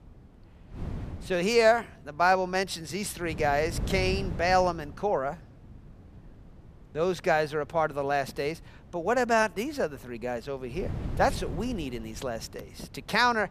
So here the Bible mentions these three guys Cain, Balaam, and Korah those guys are a part of the last days but what about these other three guys over here that's what we need in these last days to counter